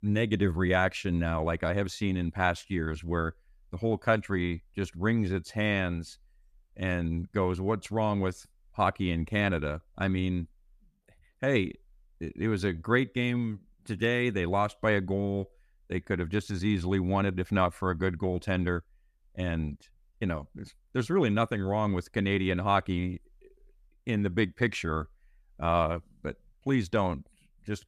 negative reaction now, like I have seen in past years, where. The whole country just wrings its hands and goes, What's wrong with hockey in Canada? I mean, hey, it, it was a great game today. They lost by a goal. They could have just as easily won it, if not for a good goaltender. And, you know, there's, there's really nothing wrong with Canadian hockey in the big picture. Uh, but please don't just